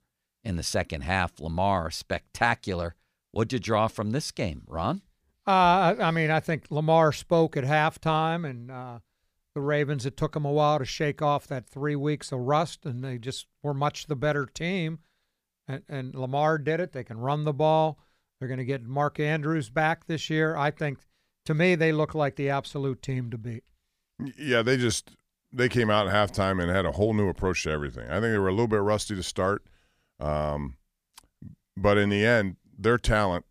in the second half. Lamar, spectacular. What'd you draw from this game, Ron? Uh, I mean, I think Lamar spoke at halftime, and uh, the Ravens. It took them a while to shake off that three weeks of rust, and they just were much the better team. And, and Lamar did it. They can run the ball. They're going to get Mark Andrews back this year. I think. To me, they look like the absolute team to beat. Yeah, they just they came out at halftime and had a whole new approach to everything. I think they were a little bit rusty to start, um, but in the end. Their talent